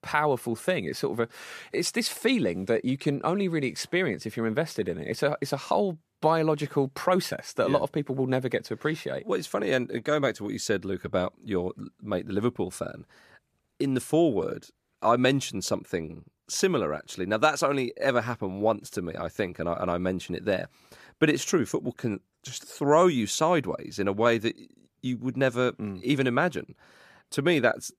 powerful thing. It's sort of a it's this feeling that you can only really experience if you're invested in it. It's it's a, it's a whole biological process that a yeah. lot of people will never get to appreciate well it's funny and going back to what you said, Luke, about your mate, the Liverpool fan in the foreword, I mentioned something similar actually now that's only ever happened once to me i think and i and I mention it there, but it's true football can just throw you sideways in a way that you would never mm. even imagine. To me, that's,